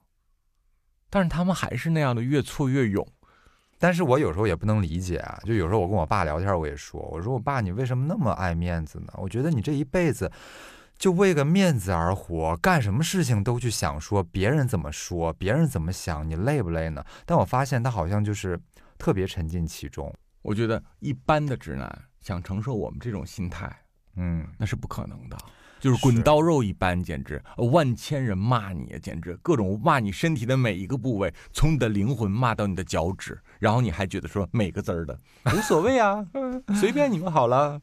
但是他们还是那样的越挫越勇，但是我有时候也不能理解啊，就有时候我跟我爸聊天，我也说，我说我爸你为什么那么爱面子呢？我觉得你这一辈子就为个面子而活，干什么事情都去想说别人怎么说，别人怎么想，你累不累呢？但我发现他好像就是特别沉浸其中，我觉得一般的直男想承受我们这种心态，嗯，那是不可能的。就是滚刀肉一般，简直万千人骂你，简直各种骂你身体的每一个部位、嗯，从你的灵魂骂到你的脚趾，然后你还觉得说每个字儿的无所谓啊，随便你们好